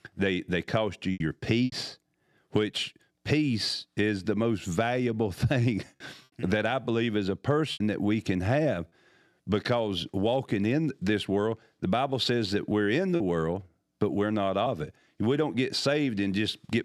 they they cost you your peace which peace is the most valuable thing that i believe is a person that we can have because walking in this world the bible says that we're in the world but we're not of it we don't get saved and just